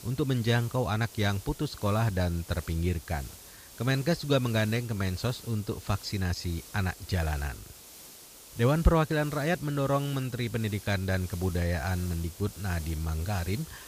untuk menjangkau anak yang putus sekolah dan terpinggirkan. Kemenkes juga menggandeng Kemensos untuk vaksinasi anak jalanan. Dewan Perwakilan Rakyat mendorong Menteri Pendidikan dan Kebudayaan Mendikbud Nadiem Manggarim